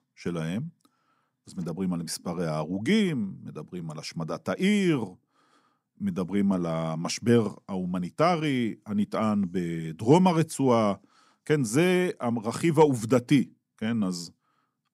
שלהם. אז מדברים על מספרי ההרוגים, מדברים על השמדת העיר, מדברים על המשבר ההומניטרי הנטען בדרום הרצועה, כן, זה הרכיב העובדתי, כן, אז